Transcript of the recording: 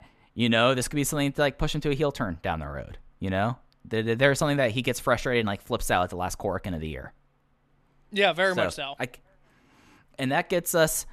you know this could be something to, like push into a heel turn down the road. You know, there's something that he gets frustrated and like flips out at the last cork end of the year. Yeah, very so, much so. I, and that gets us